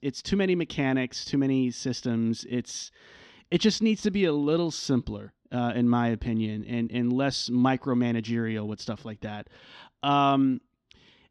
it's too many mechanics, too many systems. It's, it just needs to be a little simpler, uh, in my opinion, and, and less micromanagerial with stuff like that. Um,